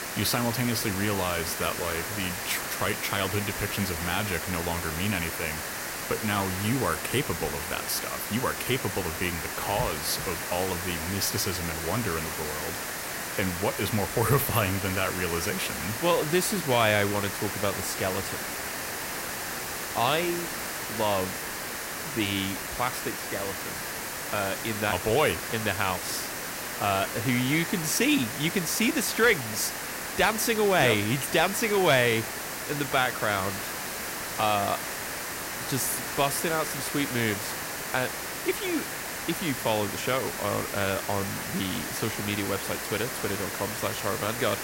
You simultaneously realize that like the trite tr- childhood depictions of magic no longer mean anything, but now you are capable of that stuff. You are capable of being the cause of all of the mysticism and wonder in the world. And what is more horrifying than that realization? Well, this is why I want to talk about the skeleton. I love the plastic skeleton uh, in that oh boy. in the house uh, who you can see you can see the strings dancing away yep. he's dancing away in the background uh, just busting out some sweet moves uh, if you if you follow the show on uh, on the social media website twitter twitter.com horror vanguard